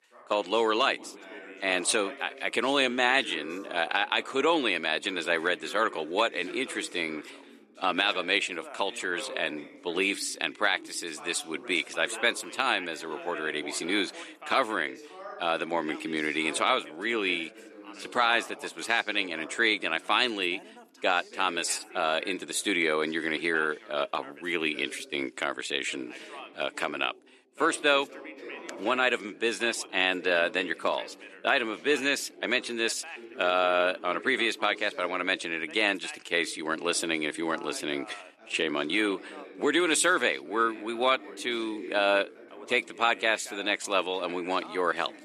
called Lower Lights. And so, I, I can only imagine—I uh, I could only imagine—as I read this article, what an interesting amalgamation of cultures and beliefs and practices this would be because i've spent some time as a reporter at abc news covering uh, the mormon community and so i was really surprised that this was happening and intrigued and i finally got thomas uh, into the studio and you're going to hear uh, a really interesting conversation uh, coming up first though one item of business and uh, then your calls the item of business i mentioned this uh on a previous podcast, but I want to mention it again just in case you weren't listening. if you weren't listening, shame on you. We're doing a survey. we we want to uh take the podcast to the next level and we want your help.